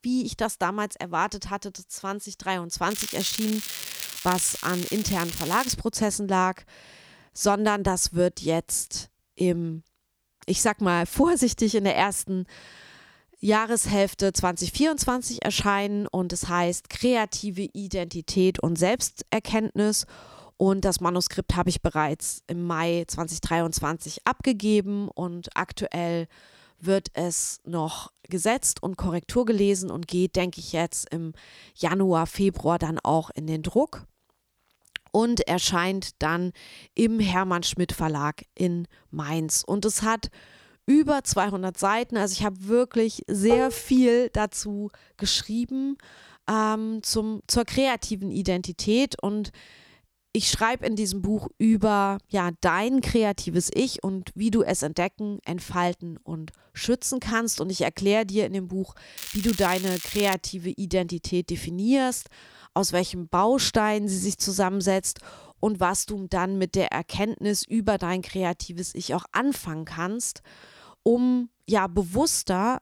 wie ich das damals erwartet hatte das 2023 erschienen was an internen Verlagsprozessen lag sondern das wird jetzt im ich sag mal vorsichtig in der ersten, Jahreshälfte 2024 erscheinen und es heißt Kreative Identität und Selbsterkenntnis. Und das Manuskript habe ich bereits im Mai 2023 abgegeben und aktuell wird es noch gesetzt und Korrektur gelesen und geht, denke ich, jetzt im Januar, Februar dann auch in den Druck und erscheint dann im Hermann Schmidt Verlag in Mainz. Und es hat über 200 Seiten, also ich habe wirklich sehr viel dazu geschrieben, ähm, zum, zur kreativen Identität. Und ich schreibe in diesem Buch über ja, dein kreatives Ich und wie du es entdecken, entfalten und schützen kannst. Und ich erkläre dir in dem Buch, wie du deine kreative Identität definierst, aus welchem Baustein sie sich zusammensetzt und was du dann mit der Erkenntnis über dein kreatives Ich auch anfangen kannst. Um ja, bewusster